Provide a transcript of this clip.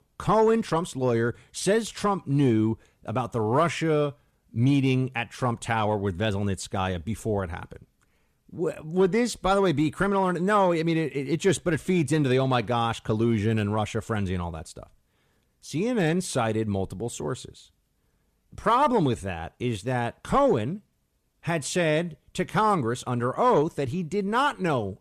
Cohen, Trump's lawyer, says Trump knew about the Russia meeting at Trump Tower with Vezelnitskaya before it happened. Would this, by the way, be criminal or no? I mean, it, it just but it feeds into the oh my gosh collusion and Russia frenzy and all that stuff. CNN cited multiple sources. Problem with that is that Cohen had said to Congress under oath that he did not know